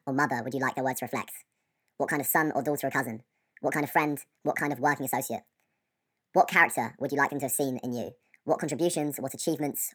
or mother would you like their words to reflect? What kind of son or daughter or cousin? What kind of friend? What kind of working associate? What character would you like them to have seen in you? What contributions? What achievements?